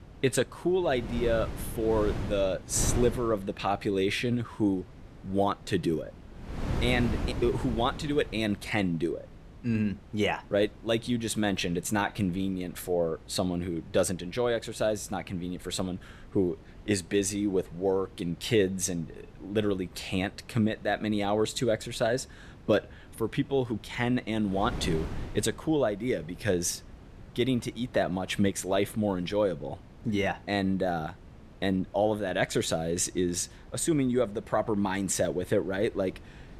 It's a cool idea for the sliver of the population who want to do it and who want to do it and can do it. Mm, yeah. Right? Like you just mentioned, it's not convenient for someone who doesn't enjoy exercise. It's not convenient for someone who is busy with work and kids and literally can't commit that many hours to exercise. But for people who can and want to, it's a cool idea because getting to eat that much makes life more enjoyable yeah and uh and all of that exercise is assuming you have the proper mindset with it right like